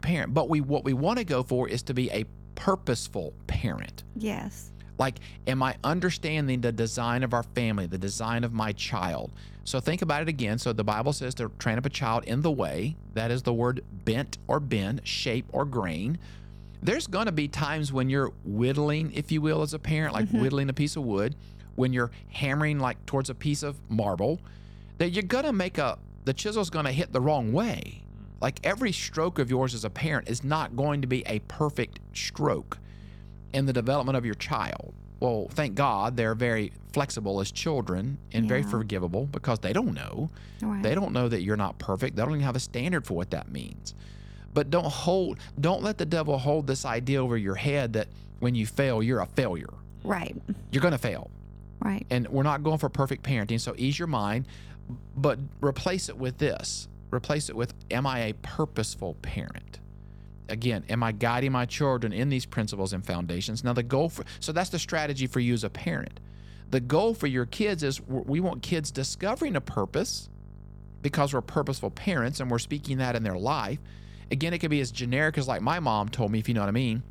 parent, but we what we want to go for is to be a purposeful parent. Yes. Like am I understanding the design of our family, the design of my child. So think about it again, so the Bible says to train up a child in the way, that is the word bent or bend, shape or grain. There's going to be times when you're whittling, if you will, as a parent, like mm-hmm. whittling a piece of wood, when you're hammering like towards a piece of marble. That you're going to make a the chisel's going to hit the wrong way like every stroke of yours as a parent is not going to be a perfect stroke yes. in the development of your child well thank god they're very flexible as children and yeah. very forgivable because they don't know right. they don't know that you're not perfect they don't even have a standard for what that means but don't hold don't let the devil hold this idea over your head that when you fail you're a failure right you're going to fail Right, and we're not going for perfect parenting, so ease your mind. But replace it with this: replace it with, "Am I a purposeful parent? Again, am I guiding my children in these principles and foundations? Now, the goal for so that's the strategy for you as a parent. The goal for your kids is we want kids discovering a purpose because we're purposeful parents and we're speaking that in their life. Again, it could be as generic as like my mom told me, if you know what I mean